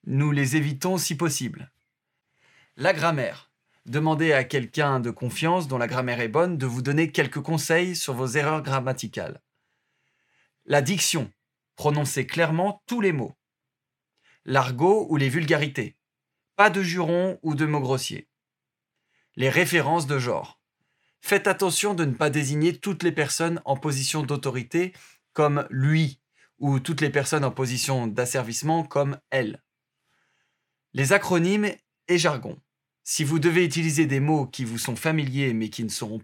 nous les évitons si possible. La grammaire. Demandez à quelqu'un de confiance dont la grammaire est bonne de vous donner quelques conseils sur vos erreurs grammaticales. La diction. Prononcez clairement tous les mots. L'argot ou les vulgarités. Pas de jurons ou de mots grossiers. Les références de genre. Faites attention de ne pas désigner toutes les personnes en position d'autorité comme lui ou toutes les personnes en position d'asservissement comme elle. Les acronymes et jargon. Si vous devez utiliser des mots qui vous sont familiers mais qui ne seront